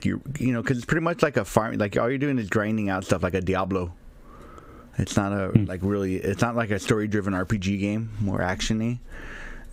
your you know because it's pretty much like a farm like all you're doing is grinding out stuff like a Diablo it's not a mm. like really it's not like a story driven RPG game more actiony